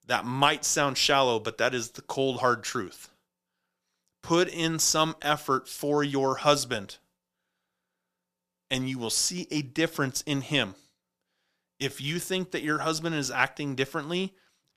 That might sound shallow, but that is the cold, hard truth. Put in some effort for your husband and you will see a difference in him. If you think that your husband is acting differently,